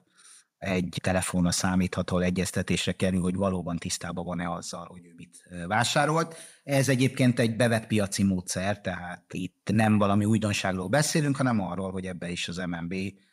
egy telefona számítható egyeztetésre kerül, hogy valóban tisztában van-e azzal, hogy ő mit vásárolt. Ez egyébként egy bevett piaci módszer, tehát itt nem valami újdonságról beszélünk, hanem arról, hogy ebbe is az MNB